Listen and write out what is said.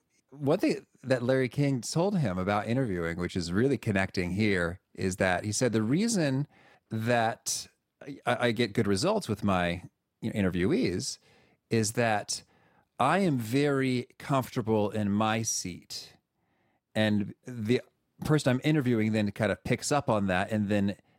thing that Larry King told him about interviewing, which is really connecting here, is that he said the reason that I I get good results with my interviewees is that I am very comfortable in my seat, and the person I'm interviewing then kind of picks up on that, and then